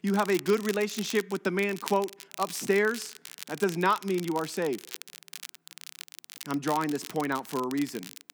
you have a good relationship with the man, quote, upstairs, that does not mean you are saved. I'm drawing this point out for a reason,